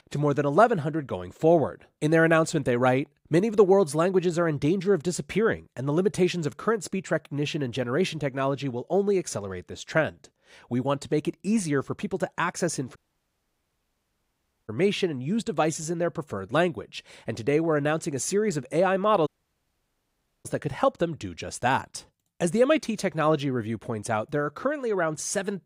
to more than 1,100 going forward. In their announcement, they write Many of the world's languages are in danger of disappearing, and the limitations of current speech recognition and generation technology will only accelerate this trend. We want to make it easier for people to access information and use devices in their preferred language. And today we're announcing a series of AI models that could help them do just that. As the MIT Technology Review points out, there are currently around